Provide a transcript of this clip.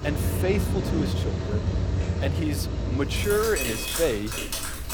and faithful to his children, and he's mature in his faith